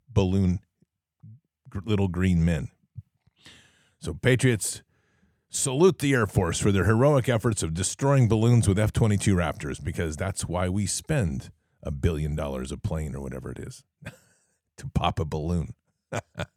balloon little green men. So, Patriots, salute the Air Force for their heroic efforts of destroying balloons with F 22 Raptors, because that's why we spend a billion dollars a plane or whatever it is to pop a balloon.